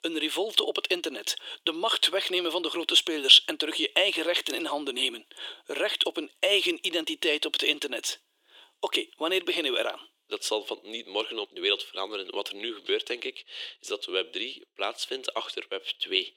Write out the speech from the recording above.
Een revolte op het internet. De macht wegnemen van de grote spelers en terug je eigen rechten in handen nemen. Recht op een eigen identiteit op het internet. Oké, okay, wanneer beginnen we eraan? Dat zal van niet morgen op de wereld veranderen. Wat er nu gebeurt, denk ik, is dat web 3 plaatsvindt achter web 2.